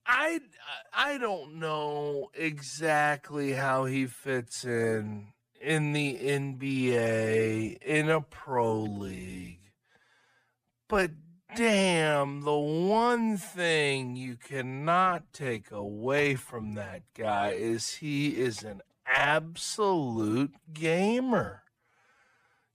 I, I don't know exactly how he fits in in the NBA, in a pro league, but damn, the one thing you cannot take away from that guy is he is an absolute gamer.